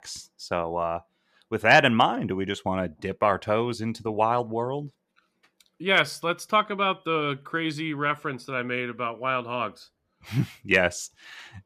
So, uh, with that in mind, do we just want to dip our toes into the wild world? Yes. Let's talk about the crazy reference that I made about wild hogs. yes.